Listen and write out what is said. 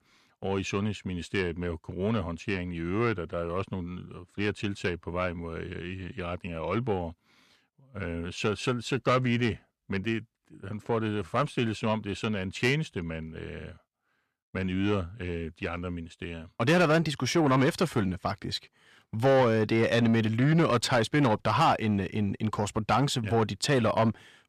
Og i Sundhedsministeriet med coronahåndteringen i øvrigt, og der er jo også nogle flere tiltag på vej mod, i, i retning af Aalborg, øh, så, så, så gør vi det. Men det, han får det fremstillet, som om det sådan er sådan en tjeneste, man øh, man yder øh, de andre ministerier. Og det har der været en diskussion om efterfølgende, faktisk. Hvor øh, det er Anne-Mette Lyne og Thijs Binderup, der har en, en, en korrespondence, ja. hvor de taler om